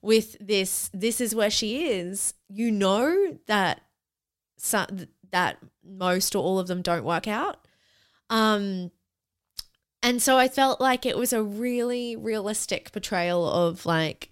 with this this is where she is, you know that some, that most or all of them don't work out. Um and so I felt like it was a really realistic portrayal of like